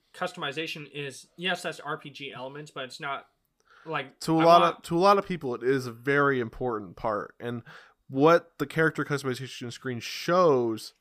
Customization is yes that's RPG elements, but it's not like To a I'm lot not... of to a lot of people it is a very important part. And what the character customization screen shows